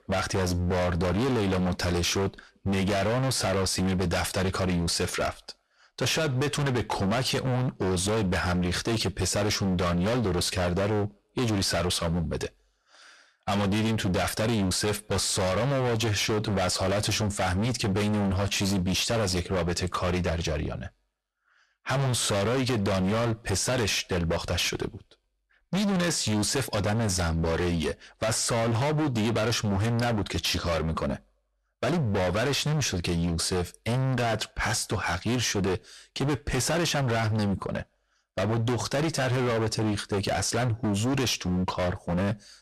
وقتی از بارداری لیلا مطلع شد نگران و سراسیمه به دفتر کار یوسف رفت تا شاید بتونه به کمک اون اوضای به هم ریخته که پسرشون دانیال درست کرده رو یه جوری سر و سامون بده اما دیدیم تو دفتر یوسف با سارا مواجه شد و از حالتشون فهمید که بین اونها چیزی بیشتر از یک رابطه کاری در جریانه. همون سارایی که دانیال پسرش دلباختش شده بود. میدونست یوسف آدم زنباره ایه و سالها بود دیگه براش مهم نبود که چی کار میکنه. ولی باورش نمیشد که یوسف انقدر پست و حقیر شده که به پسرش هم رحم نمیکنه. و با دختری طرح رابطه ریخته که اصلا حضورش تو اون کارخونه